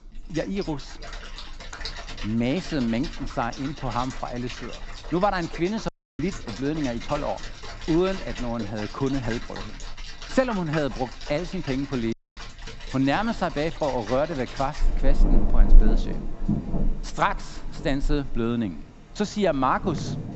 Jairus masede mængden sig ind på ham fra alle sider. Nu var der en kvinde, som lidt af blødninger i 12 år, uden at nogen havde kunnet halvbrød hende. Selvom hun havde brugt al sin penge på lægehjælp. Hun nærmede sig bagfra og rørte ved kvast, kvasten på hans bedesjæl. Straks stansede blødningen. Så siger Markus